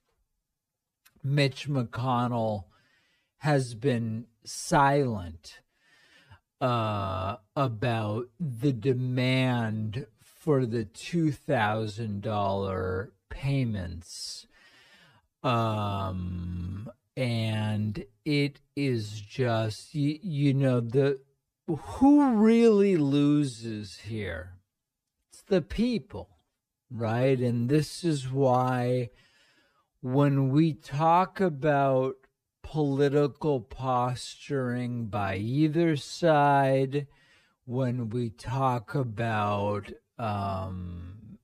Mitch McConnell has been silent uh, about the demand for the $2,000 payments. Um, and it is just, you, you know, the who really loses here? It's the people, right? And this is why when we talk about political posturing by either side, when we talk about um,